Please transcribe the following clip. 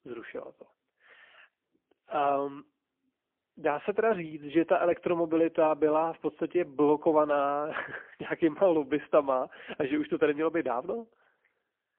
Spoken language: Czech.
zrušila to. Um, dá se teda říct, že ta elektromobilita byla v podstatě blokovaná nějakýma lobbystama a že už to tady mělo být dávno?